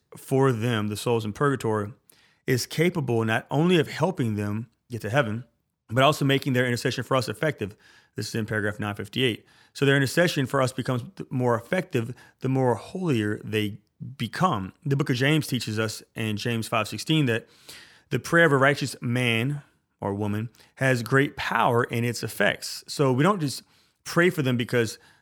for them the souls in purgatory is capable not only of helping them get to heaven but also making their intercession for us effective this is in paragraph 958 so their intercession for us becomes more effective the more holier they become the book of james teaches us in james 5.16 that the prayer of a righteous man or woman has great power in its effects, so we don't just pray for them because